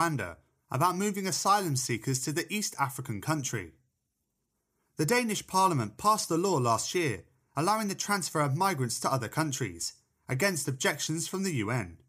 about moving asylum seekers to the east african country the danish parliament passed the law last year allowing the transfer of migrants to other countries against objections from the un